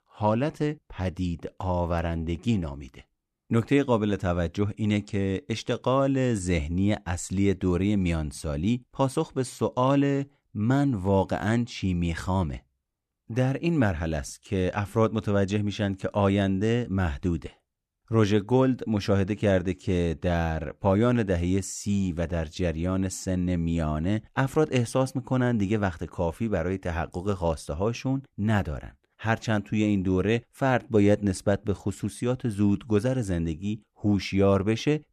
حالت پدید آورندگی نامیده. نکته قابل توجه اینه که اشتقال ذهنی اصلی دوره میانسالی پاسخ به سؤال من واقعا چی میخوامه؟ در این مرحله است که افراد متوجه میشن که آینده محدوده روژه گلد مشاهده کرده که در پایان دهه سی و در جریان سن میانه افراد احساس میکنند دیگه وقت کافی برای تحقق خواسته هاشون ندارن هرچند توی این دوره فرد باید نسبت به خصوصیات زود گذر زندگی هوشیار بشه